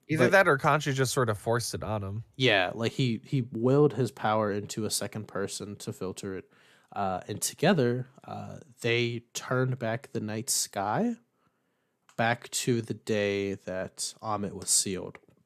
either but, that or Kanch just sort of forced it on him. Yeah, like he he willed his power into a second person to filter it. Uh, and together, uh, they turned back the night sky back to the day that Amit was sealed.